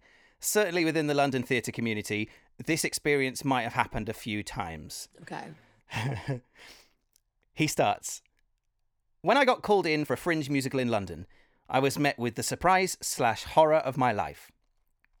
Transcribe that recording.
certainly within the London theatre community, this experience might have happened a few times. Okay. he starts When I got called in for a fringe musical in London, I was met with the surprise slash horror of my life.